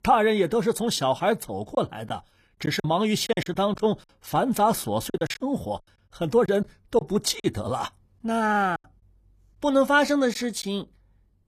大人也都是从小孩走过来的，只是忙于现实当中繁杂琐碎的生活，很多人都不记得了。那，不能发生的事情。